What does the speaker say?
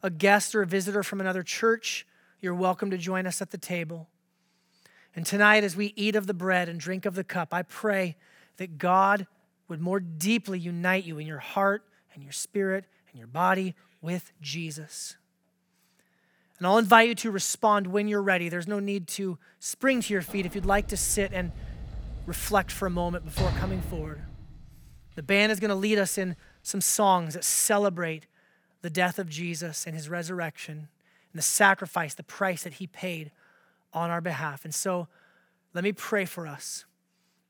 a guest or a visitor from another church, you're welcome to join us at the table. And tonight, as we eat of the bread and drink of the cup, I pray that God would more deeply unite you in your heart. And your spirit and your body with Jesus. And I'll invite you to respond when you're ready. There's no need to spring to your feet if you'd like to sit and reflect for a moment before coming forward. The band is gonna lead us in some songs that celebrate the death of Jesus and his resurrection and the sacrifice, the price that he paid on our behalf. And so let me pray for us.